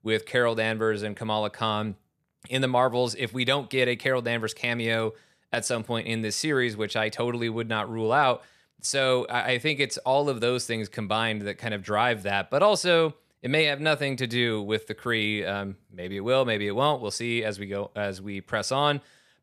with Carol Danvers and Kamala Khan in the Marvels, if we don't get a Carol Danvers cameo at some point in this series, which I totally would not rule out. So I think it's all of those things combined that kind of drive that. But also, it may have nothing to do with the Kree. Um, maybe it will, maybe it won't. We'll see as we go, as we press on.